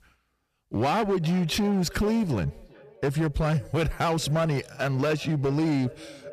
Why would you choose Cleveland if you're playing with house money, unless you believe